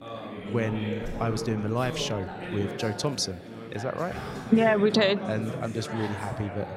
when I was doing the live show with Joe Thompson. Is that right? Yeah, we did. And I'm just really happy that